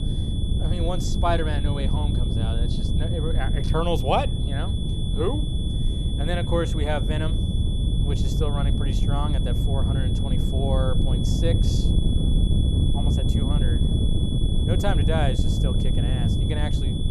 I mean, once Spider-Man No Way Home comes out, that's just no, it, uh, Eternals what, you know, who, and then of course we have Venom. Which is still running pretty strong at that 424.6, almost at 200. No Time to Die is just still kicking ass. You can actually,